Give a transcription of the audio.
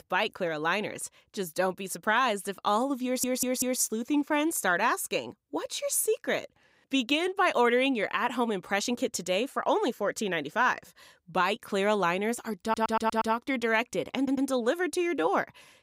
Bite Clear Aligners. Just don't be surprised if all of your sleuthing friends start asking, "What's your secret?" Begin by ordering your at home impression kit today for only $1495. Byte Clear Aligners are doctor directed and delivered to your door.